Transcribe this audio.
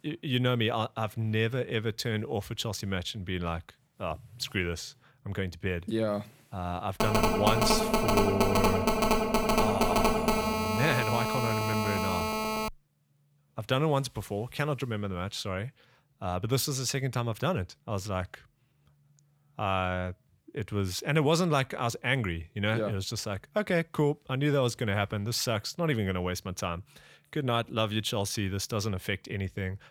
You know me, I've never ever turned off a Chelsea match and been like, oh, screw this, I'm going to bed. Yeah. Uh, I've done it once for, Ah, oh, man, why can't I remember it now? I've done it once before, cannot remember the match, sorry. Uh, but this is the second time I've done it. I was like, uh, it was, and it wasn't like I was angry, you know? Yeah. It was just like, okay, cool. I knew that was going to happen. This sucks. Not even going to waste my time. Good night. Love you, Chelsea. This doesn't affect anything.